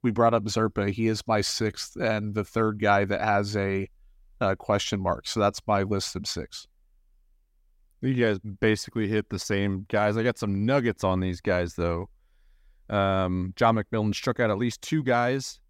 we brought up Zerpa. He is my sixth and the third guy that has a. Uh, question mark. So that's my list of six. You guys basically hit the same guys. I got some nuggets on these guys though. Um, John McMillan struck out at least two guys